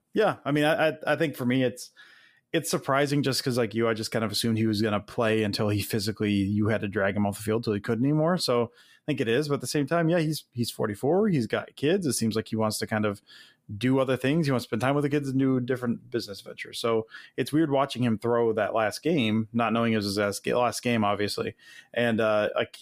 Yeah, I mean, I I think for me, it's. It's surprising just because, like you, I just kind of assumed he was going to play until he physically, you had to drag him off the field till he couldn't anymore. So I think it is. But at the same time, yeah, he's, he's 44. He's got kids. It seems like he wants to kind of do other things. He wants to spend time with the kids and do different business ventures. So it's weird watching him throw that last game, not knowing it was his last game, obviously. And, uh, like